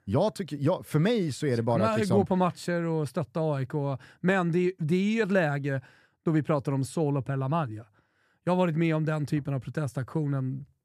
Jag tycker, jag, för mig så är det bara att... Liksom... Gå på matcher och stötta AIK. Och, men det, det är ett läge då vi pratar om Solo Pella Maggia. Jag har varit med om den typen av protestaktionen